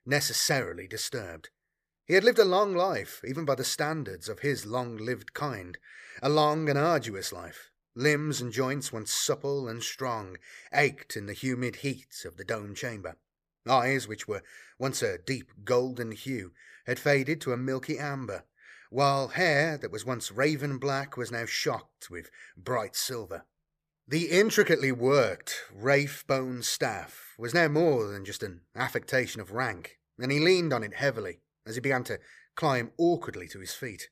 necessarily disturbed. He had lived a long life, even by the standards of his long lived kind, a long and arduous life. Limbs and joints, once supple and strong, ached in the humid heat of the dome chamber. Eyes, which were once a deep golden hue, had faded to a milky amber, while hair that was once raven black was now shocked with bright silver. The intricately worked wraith bone staff was now more than just an affectation of rank, and he leaned on it heavily as he began to climb awkwardly to his feet.